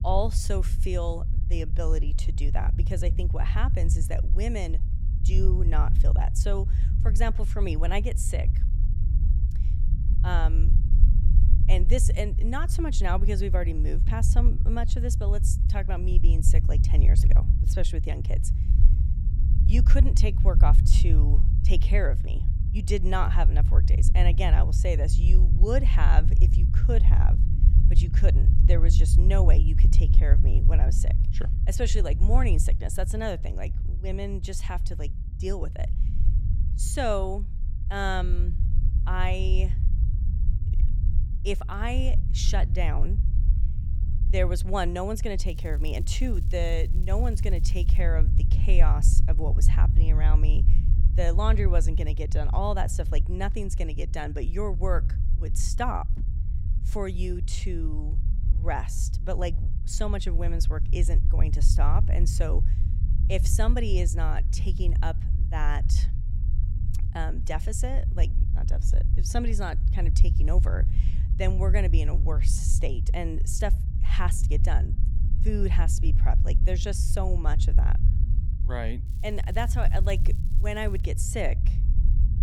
also feel the ability to do that. Because I think what happens is that women do not feel that. So, for example, for me, when I get sick, um and this and not so much now because we've already moved past so much of this but let's talk about me being sick like 10 years ago especially with young kids you couldn't take work off to take care of me you did not have enough work days and again I will say this you would have if you could have but you couldn't there was just no way you could take care of me when i was sick sure especially like morning sickness that's another thing like women just have to like deal with it so um i if I shut down, there was one. No one's gonna take care of me, and two, the no one's gonna take care of the chaos of what was happening around me. The laundry wasn't gonna get done. All that stuff, like nothing's gonna get done. But your work would stop for you to rest. But like so much of women's work isn't going to stop, and so if somebody is not taking up that um, deficit, like not deficit, if somebody's not kind of taking over. Then we're gonna be in a worse state, and stuff has to get done. Food has to be prepped. Like there's just so much of that, right? And that's how I, like when I would get sick,